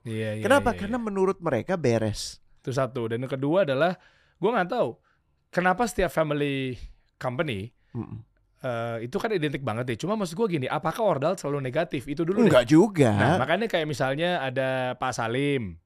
yeah, yeah, Kenapa? Yeah, yeah. Karena menurut mereka beres Itu satu Dan yang kedua adalah Gue gak tahu Kenapa setiap family company uh, Itu kan identik banget ya Cuma maksud gue gini Apakah ordal selalu negatif? Itu dulu Enggak deh Enggak juga nah, Makanya kayak misalnya ada Pak Salim